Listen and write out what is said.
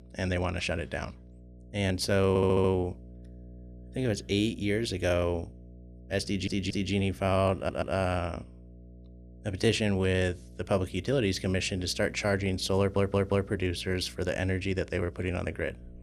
and they want to shut it down. and so i think it was eight years ago, sdg&e filed uh, a petition with the public utilities commission to start charging solar producers for the energy that they were putting on the grid.